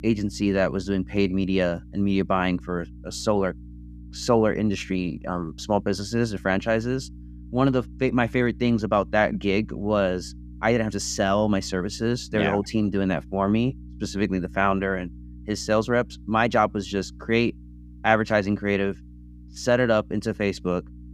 agency that was doing paid media and media buying for a solar solar industry um, small businesses and franchises one of the fa- my favorite things about that gig was i didn't have to sell my services their whole yeah. team doing that for me specifically the founder and his sales reps my job was just create advertising creative set it up into facebook